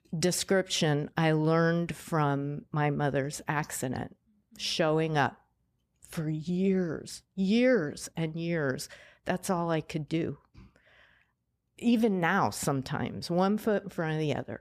description i learned from my mother's accident showing up for years years and years that's all i could do even now sometimes one foot in front of the other